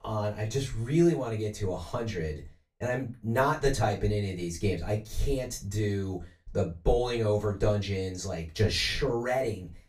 on I just really want to get to 100 and I'm not the type in any of these games. I can't do the bowling over dungeons, like just shredding.